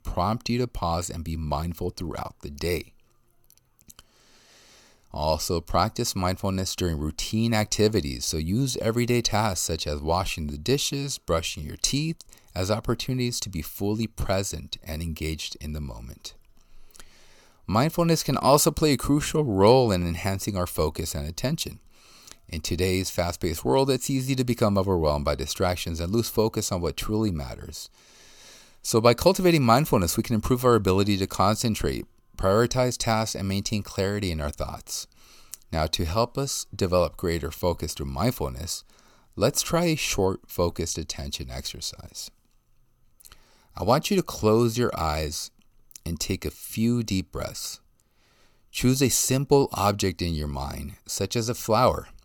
prompt you to pause and be mindful throughout the day. Also, practice mindfulness during routine activities. So, use everyday tasks such as washing the dishes, brushing your teeth, as opportunities to be fully present and engaged in the moment. Mindfulness can also play a crucial role in enhancing our focus and attention. In today's fast paced world, it's easy to become overwhelmed by distractions and lose focus on what truly matters. So, by cultivating mindfulness, we can improve our ability to concentrate, prioritize tasks, and maintain clarity in our thoughts. Now, to help us develop greater focus through mindfulness, let's try a short focused attention exercise. I want you to close your eyes. And take a few deep breaths. Choose a simple object in your mind, such as a flower,